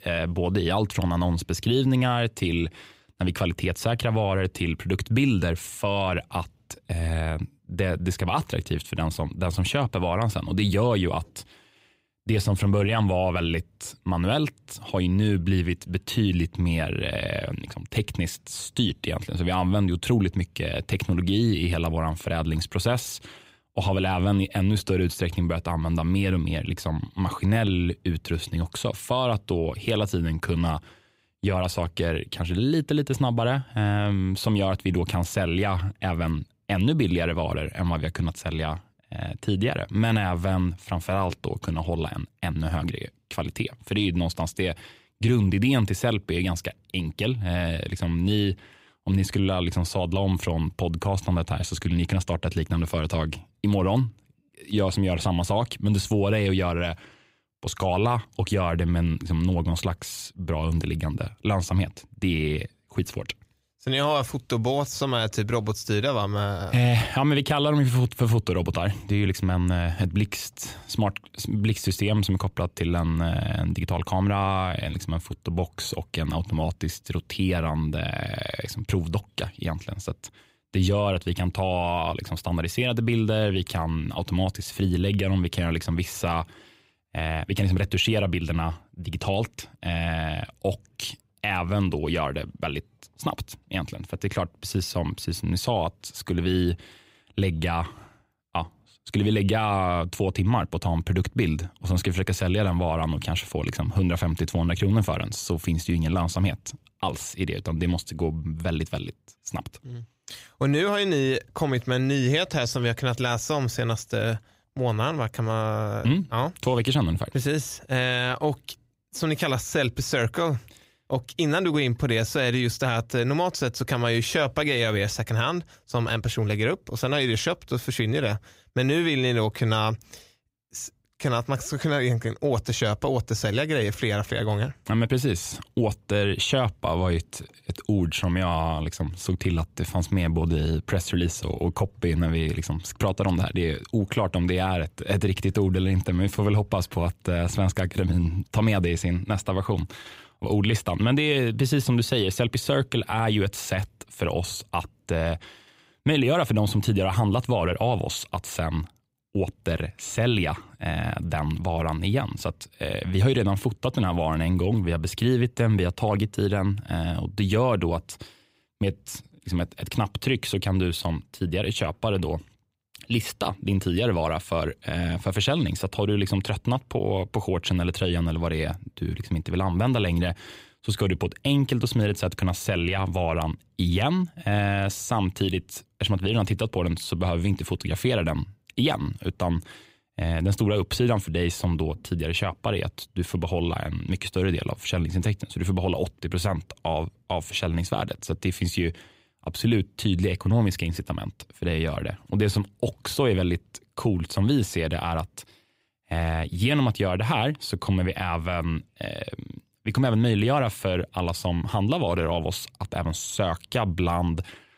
Eh, både i allt från annonsbeskrivningar till när vi kvalitetssäkrar varor till produktbilder för att eh, det, det ska vara attraktivt för den som, den som köper varan sen. Och det gör ju att det som från början var väldigt manuellt har ju nu blivit betydligt mer eh, liksom tekniskt styrt egentligen. Så vi använder otroligt mycket teknologi i hela vår förädlingsprocess och har väl även i ännu större utsträckning börjat använda mer och mer liksom, maskinell utrustning också. För att då hela tiden kunna göra saker kanske lite, lite snabbare eh, som gör att vi då kan sälja även ännu billigare varor än vad vi har kunnat sälja tidigare men även framförallt då, kunna hålla en ännu högre kvalitet. För det är ju någonstans det grundidén till Sellpy är ganska enkel. Eh, liksom ni, om ni skulle liksom sadla om från podcastandet här så skulle ni kunna starta ett liknande företag imorgon. Jag som gör samma sak men det svåra är att göra det på skala och göra det med liksom någon slags bra underliggande lönsamhet. Det är skitsvårt. Så ni har en fotobåt som är typ robotstyrda? Va? Med... Eh, ja men vi kallar dem ju för fotorobotar. Det är ju liksom en, ett blixt, smart, blixtsystem som är kopplat till en, en digital kamera, en, liksom en fotobox och en automatiskt roterande liksom, provdocka egentligen. Så att det gör att vi kan ta liksom, standardiserade bilder, vi kan automatiskt frilägga dem, vi kan göra, liksom, vissa, eh, vi kan liksom, retuschera bilderna digitalt eh, och även då gör det väldigt snabbt egentligen. För att det är klart precis som, precis som ni sa att skulle vi, lägga, ja, skulle vi lägga två timmar på att ta en produktbild och sen ska vi försöka sälja den varan och kanske få liksom 150-200 kronor för den så finns det ju ingen lönsamhet alls i det. Utan det måste gå väldigt väldigt snabbt. Mm. Och nu har ju ni kommit med en nyhet här som vi har kunnat läsa om senaste månaden. Var kan man... mm. ja. Två veckor sedan ungefär. Precis. Eh, och som ni kallar Selfie Circle. Och innan du går in på det så är det just det här att normalt sett så kan man ju köpa grejer av er second hand som en person lägger upp och sen har ju det köpt och försvinner det. Men nu vill ni då kunna, kunna att man ska kunna egentligen återköpa och återsälja grejer flera flera gånger. Ja men precis, återköpa var ju ett, ett ord som jag liksom såg till att det fanns med både i pressrelease och, och copy när vi liksom pratade om det här. Det är oklart om det är ett, ett riktigt ord eller inte men vi får väl hoppas på att Svenska Akademin tar med det i sin nästa version. Ordlistan. Men det är precis som du säger, Selfie Circle är ju ett sätt för oss att eh, möjliggöra för de som tidigare har handlat varor av oss att sen återsälja eh, den varan igen. Så att, eh, Vi har ju redan fotat den här varan en gång, vi har beskrivit den, vi har tagit i den eh, och det gör då att med ett, liksom ett, ett knapptryck så kan du som tidigare köpare då lista din tidigare vara för, för försäljning. Så att har du liksom tröttnat på, på shortsen eller tröjan eller vad det är du liksom inte vill använda längre så ska du på ett enkelt och smidigt sätt kunna sälja varan igen. Samtidigt, eftersom att vi redan tittat på den så behöver vi inte fotografera den igen. utan Den stora uppsidan för dig som då tidigare köpare är att du får behålla en mycket större del av försäljningsintäkten. Så du får behålla 80 procent av, av försäljningsvärdet. Så att det finns ju absolut tydliga ekonomiska incitament för det att göra det. Och det som också är väldigt coolt som vi ser det är att eh, genom att göra det här så kommer vi även, eh, vi kommer även möjliggöra för alla som handlar varor av oss att även söka bland